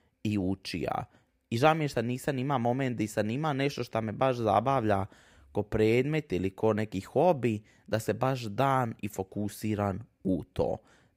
i učija. I žao mi je šta nisam ima moment i sam ima nešto što me baš zabavlja ko predmet ili ko neki hobi, da se baš dan i fokusiran u to.